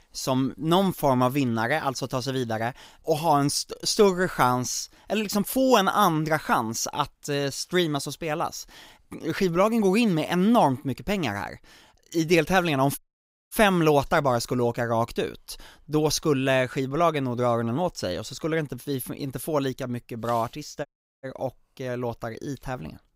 som någon form av vinnare, alltså ta sig vidare och ha en st- större chans, eller liksom få en andra chans att streamas och spelas Skivbolagen går in med enormt mycket pengar här I deltävlingarna, om fem låtar bara skulle åka rakt ut, då skulle skivbolagen nog dra öronen åt sig och så skulle det inte, vi inte få lika mycket bra artister och eh, låtar i tävlingen